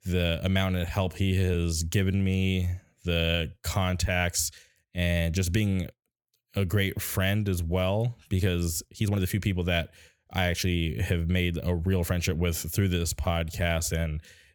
the amount of help he has given me, the contacts, and just being a great friend as well, because he's one of the few people that I actually have made a real friendship with through this podcast. And